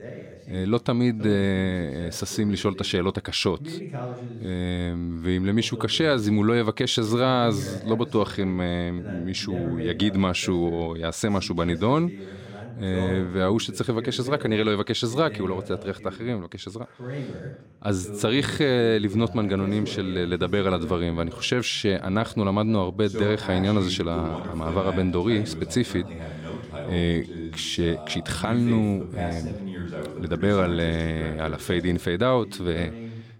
תמיד ששים uh, לשאול את השאלות הקשות um, ואם למישהו קשה אז אם הוא לא יבקש עזרה אז לא בטוח אם uh, מישהו יגיד משהו או יעשה משהו בנידון. והוא שצריך לבקש עזרה כנראה לא יבקש עזרה כי הוא לא רוצה לטריח את האחרים לבקש עזרה. אז צריך לבנות מנגנונים של לדבר על הדברים ואני חושב שאנחנו למדנו הרבה דרך העניין הזה של המעבר הבין דורי ספציפית. כשהתחלנו לדבר על הפייד אין פייד אאוט